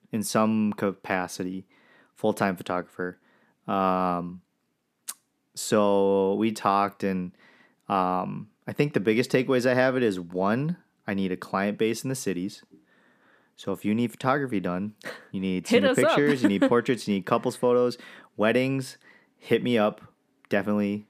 in some capacity, full time photographer. Um, so we talked and. Um, I think the biggest takeaways I have it is one, I need a client base in the cities. So if you need photography done, you need pictures, you need portraits, you need couples photos, weddings, hit me up. Definitely